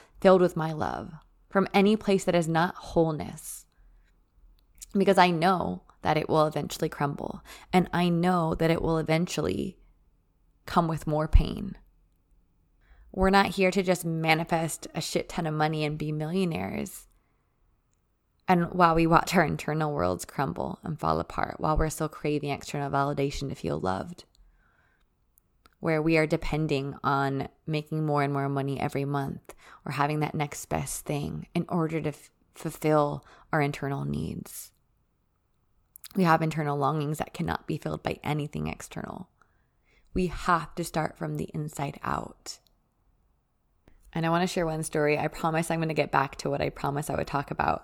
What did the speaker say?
filled with my love, from any place that is not wholeness. Because I know that it will eventually crumble. And I know that it will eventually come with more pain. We're not here to just manifest a shit ton of money and be millionaires. And while we watch our internal worlds crumble and fall apart, while we're still craving external validation to feel loved. Where we are depending on making more and more money every month, or having that next best thing, in order to f- fulfill our internal needs. We have internal longings that cannot be filled by anything external. We have to start from the inside out. And I want to share one story. I promise I'm going to get back to what I promised I would talk about.